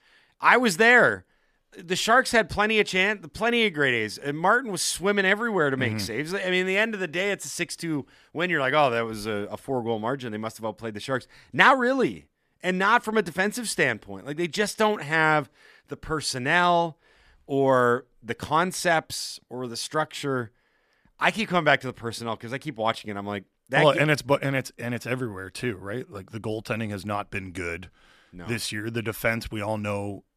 I was there. The sharks had plenty of chance, plenty of great days. Martin was swimming everywhere to make mm-hmm. saves. I mean, at the end of the day, it's a six-two win. You're like, oh, that was a, a four-goal margin. They must have outplayed the sharks. Not really, and not from a defensive standpoint. Like they just don't have the personnel, or the concepts, or the structure. I keep coming back to the personnel because I keep watching it. I'm like, that well, get- and it's but, and it's and it's everywhere too, right? Like the goaltending has not been good. No. this year the defense we all know